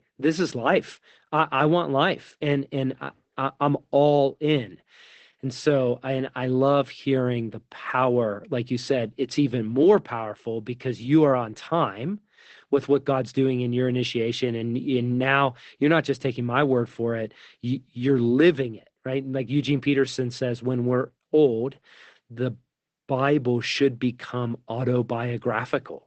"This is life. I, I want life." And and I- I'm all in, and so and I love hearing the power. Like you said, it's even more powerful because you are on time with what God's doing in your initiation, and, and now you're not just taking my word for it. You're living it, right? Like Eugene Peterson says, when we're old, the Bible should become autobiographical.